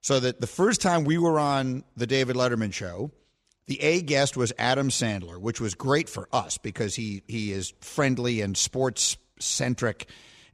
So that the first time we were on the David Letterman show, the A guest was Adam Sandler, which was great for us because he, he is friendly and sports centric.